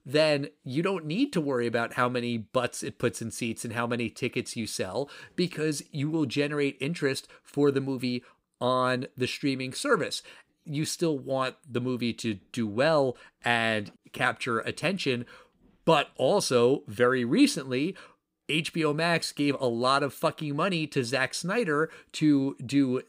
then you don't need to worry about how many butts it puts in seats and how many tickets you sell because you will generate interest for the movie on the streaming service. You still want the movie to do well and capture attention, but also very recently, HBO Max gave a lot of fucking money to Zack Snyder to do